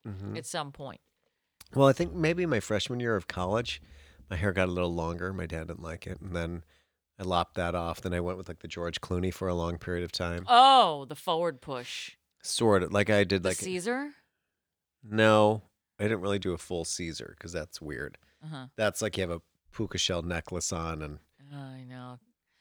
mm-hmm. at some point well i think maybe my freshman year of college my hair got a little longer my dad didn't like it and then I lopped that off. Then I went with like the George Clooney for a long period of time. Oh, the forward push, sort of like I did. The like Caesar? No, I didn't really do a full Caesar because that's weird. Uh-huh. That's like you have a puka shell necklace on, and I